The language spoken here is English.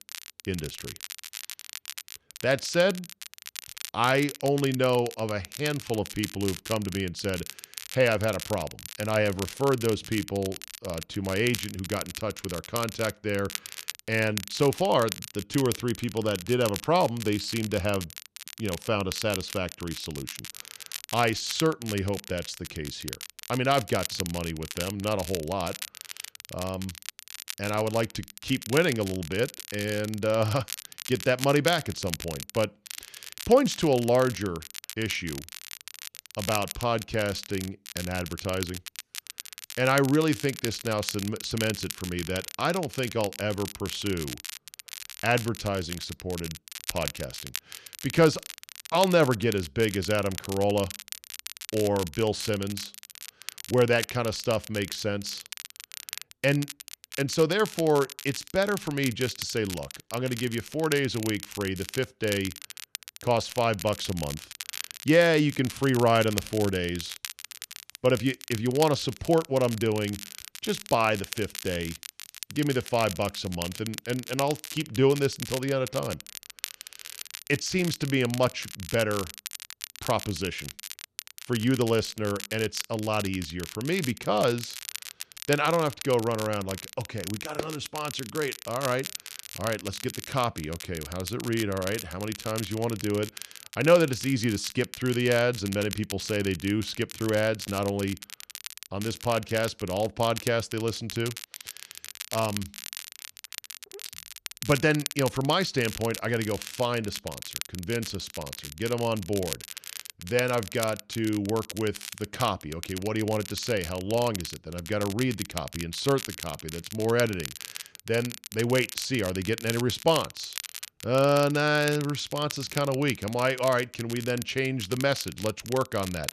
industry. That said, I only know of a handful of people who've come to me and said hey I've had a problem and I have referred those people uh, to my agent who got in touch with our contact there and so far the two or three people that did have a problem they seem to have you know found a satisfactory solution I certainly hope that's the case here I mean I've got some money with them not a whole lot um, and I would like to keep winning a little bit and uh, get that money back at some point but Points to a larger issue about podcasting and advertising. And I really think this now cements it for me that I don't think I'll ever pursue advertising-supported podcasting. Because I'll never get as big as Adam Carolla or Bill Simmons, where that kind of stuff makes sense. And and so therefore, it's better for me just to say, look, I'm going to give you four days a week free, the fifth day costs 5 bucks a month. Yeah, you can free ride on the 4 days. But if you if you want to support what I'm doing, just buy the 5th day. Give me the 5 bucks a month and and and I'll keep doing this until the end of time. It seems to be a much better proposition for you the listener and it's a lot easier for me because then I don't have to go run around like okay, we got another sponsor, great. All right. All right, let's get the copy. Okay, how does it read? All right, how many times you want to do it? I know that it's easy to skip through the ads, and many people say they do skip through ads, not only on this podcast, but all the podcasts they listen to. Um, but then you know, from my standpoint, I gotta go find a sponsor, convince a sponsor, get them on board. Then I've got to work with the copy. Okay, what do you want it to say? How long is it? Then I've got to read the copy, insert the copy. That's more editing. Then they wait to see are they getting any response? Uh nah, the response is kind of weak. am like, all right, can we then change the message? Let's work on that.